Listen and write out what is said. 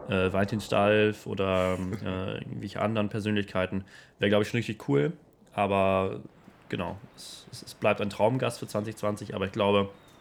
äh, stahl oder äh, irgendwelche anderen Persönlichkeiten, wäre, glaube ich, schon richtig cool. Aber genau, es, es bleibt ein Traumgast für 2020. Aber ich glaube,